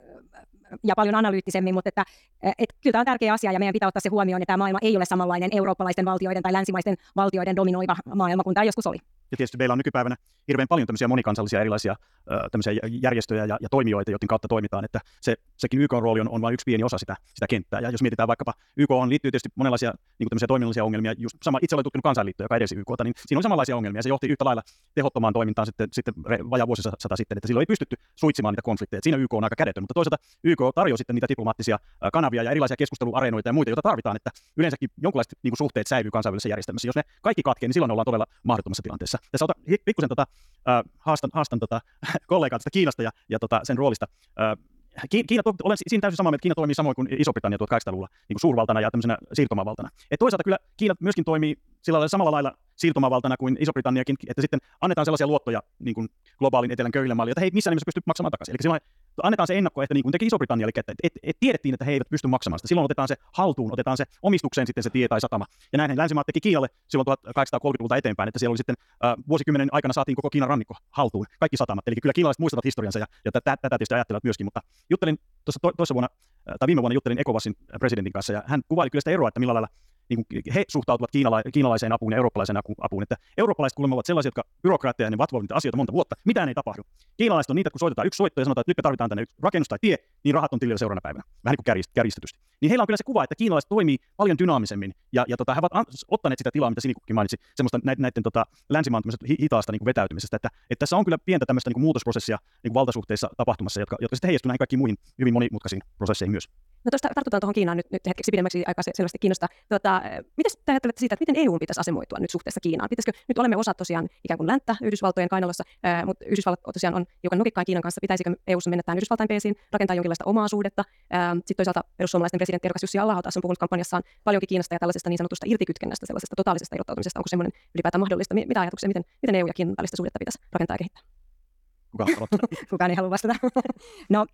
ja paljon analyyttisemmin, mutta että, että kyllä tämä on tärkeä asia ja meidän pitää ottaa se huomioon, ja tämä maailma ei ole samanlainen eurooppalaisten valtioiden tai länsimaisten valtioiden dominoiva maailma kuin tämä joskus oli. Ja tietysti meillä on nykypäivänä hirveän paljon tämmöisiä monikansallisia erilaisia tämmöisiä järjestöjä ja, ja, toimijoita, joiden kautta toimitaan, että se, sekin YK on rooli on, on vain yksi pieni osa sitä, sitä, kenttää. Ja jos mietitään vaikkapa YK on, liittyy tietysti monenlaisia niin tämmöisiä toiminnallisia ongelmia. Just sama, itse olen tutkinut kansainliittoa, joka edelsi YK, niin siinä oli samanlaisia ongelmia ja se johti yhtä lailla tehottomaan toimintaan sitten, sitten re, vajaa sata sitten, että silloin ei pystytty suitsimaan niitä konflikteja. Siinä YK on aika kädetön, mutta toisaalta YK tarjoaa sitten niitä diplomaattisia kanavia ja erilaisia keskusteluareenoita ja muita, joita tarvitaan, että yleensäkin jonkinlaiset niin suhteet säilyy kansainvälisessä järjestelmässä. Jos ne kaikki katkee, niin silloin ollaan todella mahdottomassa tilanteessa. Tässä otan hik- pikkusen tota, äh, haastan, haastan tota, kollegaa tästä Kiinasta ja, ja tota, sen roolista. Äh, Kiina to- olen siinä täysin samaa mieltä, Kiina toimii samoin kuin Iso-Britannia 1800-luvulla niin kuin suurvaltana ja siirtomaavaltana. Toisaalta, kyllä, Kiina myöskin toimii sillä lailla samalla lailla siirtomaavaltana kuin Iso-Britanniakin, että sitten annetaan sellaisia luottoja niin kuin globaalin etelän köyhille maille, että he ei missään nimessä pysty maksamaan takaisin. Eli silloin To, annetaan se ennakkoehto niin kuin teki Iso-Britannia, eli että et, et tiedettiin, että he eivät pysty maksamaan sitä. Silloin otetaan se haltuun, otetaan se omistukseen sitten se tie tai satama. Ja näinhän länsimaat teki Kiinalle silloin 1830-luvulta eteenpäin, että siellä oli sitten ä, vuosikymmenen aikana saatiin koko Kiinan rannikko haltuun, kaikki satamat. Eli kyllä kiinalaiset muistavat historiansa ja, ja tätä, tätä tietysti ajattelevat myöskin, mutta juttelin tuossa to, toissa vuonna tai viime vuonna juttelin Ekovassin presidentin kanssa, ja hän kuvaili kyllä sitä eroa, että millä lailla niin kuin he suhtautuvat kiinala- kiinalaiseen apuun ja eurooppalaiseen aku- apuun. Että eurooppalaiset kuulemma ovat sellaisia, jotka byrokraatteja, he ne vatvoivat niitä asioita monta vuotta, mitään ei tapahdu. Kiinalaiset on niitä, että kun soitetaan yksi soitto ja sanotaan, että nyt me tarvitaan tänne yksi rakennus tai tie, niin rahat on tilillä seuraavana päivänä. Vähän niin kuin kärjistetysti. Niin heillä on kyllä se kuva, että kiinalaiset toimii paljon dynaamisemmin ja, ja tota, he ovat ottaneet sitä tilaa, mitä Sinikukin mainitsi, semmoista näiden, näiden tota länsimaantumisesta, hitaasta niin kuin vetäytymisestä, että, että tässä on kyllä pientä tämmöistä niin kuin muutosprosessia niin kuin valtasuhteissa tapahtumassa, jotka, jotka sitten heijastuu näihin kaikkiin muihin hyvin monimutkaisiin prosesseihin myös. No tuosta tartutaan tuohon Kiinaan nyt, nyt, hetkeksi pidemmäksi aikaa se selvästi kiinnostaa. Tuota, Miten te ajattelette siitä, että miten EU pitäisi asemoitua nyt suhteessa Kiinaan? Pitäisikö nyt olemme osa tosiaan ikään kuin länttä Yhdysvaltojen kainalossa, mutta Yhdysvallat tosiaan on hiukan nukikkaan Kiinan kanssa. Pitäisikö eu mennä tähän Yhdysvaltain peisiin, rakentaa jonkinlaista omaa suhdetta? Sitten toisaalta edussuomalaisten presidenttiehdokas Jussi Allaho taas on puhunut kampanjassaan paljonkin Kiinasta ja tällaisesta niin sanotusta irtikytkennästä, sellaisesta totaalisesta irrottautumisesta, onko semmoinen ylipäätään mahdollista? Mitä ajatuksia, miten, miten EU ja Kiinan välistä suhdetta pitäisi rakentaa ja kehittää? Kuka Kukaan ei halua vastata. no,